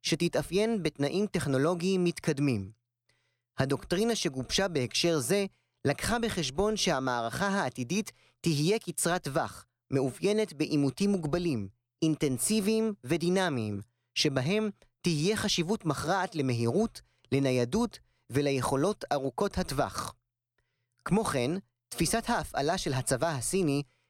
שתתאפיין בתנאים טכנולוגיים מתקדמים. הדוקטרינה שגובשה בהקשר זה לקחה בחשבון שהמערכה העתידית תהיה קצרת טווח, מאופיינת בעימותים מוגבלים, אינטנסיביים ודינמיים, שבהם תהיה חשיבות מכרעת למהירות, לניידות וליכולות ארוכות הטווח. כמו כן, תפיסת ההפעלה של הצבא הסיני